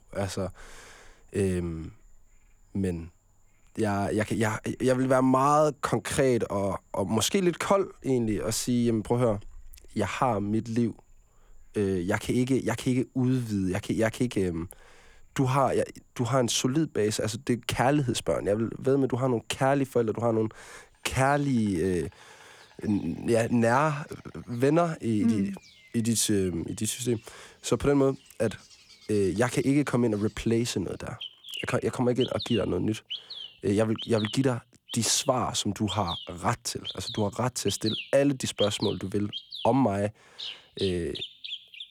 øhm, men jeg, jeg, kan, jeg, jeg vil være meget konkret og, og måske lidt kold egentlig og sige, Jamen, prøv at høre, jeg har mit liv. jeg, kan ikke, jeg kan ikke udvide. Jeg kan, jeg kan ikke... Øhm, du har, ja, du har en solid base, altså det er kærlighedsbørn. Jeg vil ved med, at du har nogle kærlige forældre, du har nogle kærlige, øh, ja, nære venner i, mm. i, i, dit, øh, i dit system. Så på den måde, at øh, jeg kan ikke komme ind og replace noget der. Jeg, kan, jeg kommer ikke ind og give dig noget nyt. Jeg vil, jeg vil give dig de svar, som du har ret til. Altså du har ret til at stille alle de spørgsmål, du vil om mig.